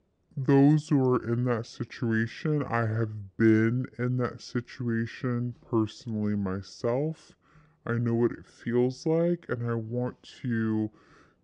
Those who are in that situation, I have been in that situation personally myself. I know what it feels like, and I want to